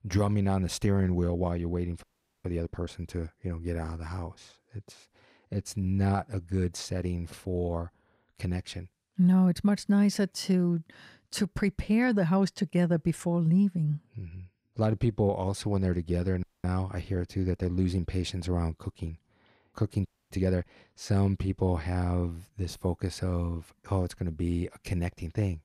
drumming on the steering wheel while you're waiting for the other person to, you know, get out of the house. It's it's not a good setting for connection. No, it's much nicer to to prepare the house together before leaving. Mm-hmm. A lot of people also, when they're together now, I hear it too that they're losing patience around cooking. Cooking together, some people have this focus of, oh, it's going to be a connecting thing